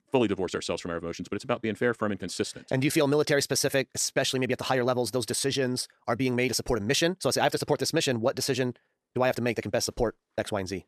Fully divorce ourselves from our emotions, but it's about being fair, firm, and consistent. And do you feel military specific, especially maybe at the higher levels? Those decisions are being made to support a mission. So I say I have to support this mission. What decision do I have to make that can best support X, Y, and Z?